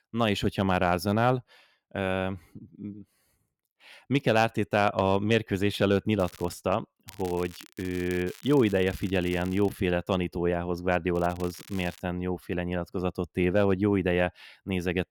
Na és hogyha már árzenál. Euh, Mikel Ártétá a mérkőzés előtt nyilatkozta, hogy jó ideje figyeli ilyen jóféle tanítójához, Guardiolához mérten jóféle nyilatkozatot téve, hogy jó ideje